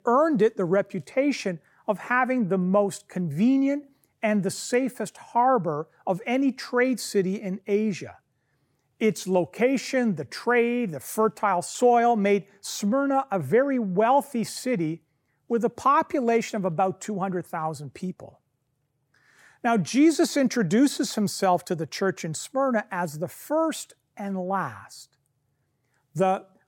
earned it the reputation of having the most convenient and the safest harbor of any trade city in Asia. Its location, the trade, the fertile soil made Smyrna a very wealthy city with a population of about 200,000 people. Now, Jesus introduces himself to the church in Smyrna as the first and last, the